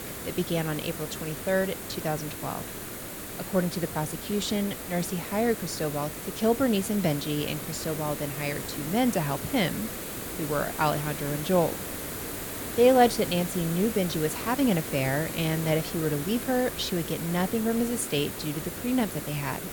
that began on April 23rd, 2012. According to the prosecution, Nancy hired Cristobal to kill Bernice and Benji, and Cristobal then hired two men to help him, who were Alejandro and Joel. They alleged that Nancy knew Benji was having an affair, and that if he were to leave her, she would get nothing from his estate due to the prenup that they had.